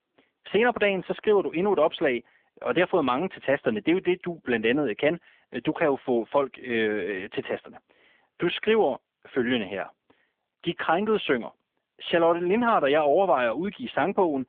Senere på dagen, så skriver du endnu et opslag Og der har fået mange til tasterne Det er jo det, du blandt andet kan Du kan jo få folk øh, til tasterne Du skriver følgende her De krænkede synger Charlotte Lindhardt og jeg overvejer at udgive sangbogen